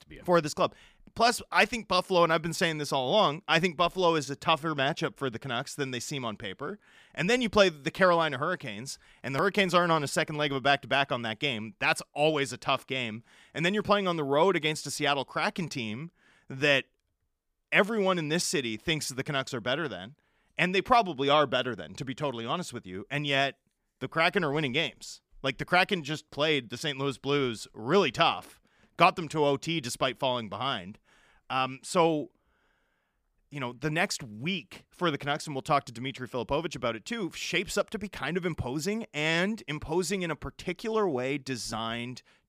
to be in for this club. Plus, I think Buffalo, and I've been saying this all along, I think Buffalo is a tougher matchup for the Canucks than they seem on paper. And then you play the Carolina Hurricanes, and the Hurricanes aren't on a second leg of a back to back on that game. That's always a tough game. And then you're playing on the road against a Seattle Kraken team that everyone in this city thinks the Canucks are better than, and they probably are better than, to be totally honest with you. And yet the Kraken are winning games. Like the Kraken just played the St. Louis Blues really tough, got them to OT despite falling behind. Um, so you know, the next week for the Canucks, and we'll talk to Dmitry Filipovich about it too, shapes up to be kind of imposing and imposing in a particular way designed